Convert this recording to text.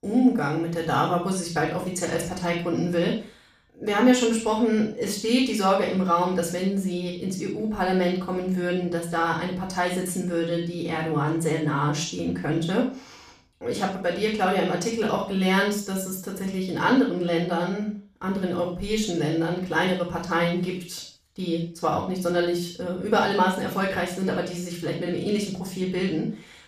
Umgang mit der DAWA, wo sie sich bald offiziell als Partei gründen will. Wir haben ja schon besprochen, es steht die Sorge im Raum, dass wenn sie ins EU-Parlament kommen würden, dass da eine Partei sitzen würde, die Erdogan sehr nahe stehen könnte. Ich habe bei dir, Claudia, im Artikel auch gelernt, dass es tatsächlich in anderen Ländern, anderen europäischen Ländern, kleinere Parteien gibt, die zwar auch nicht sonderlich äh, über alle Maßen erfolgreich sind, aber die sich vielleicht mit einem ähnlichen Profil bilden.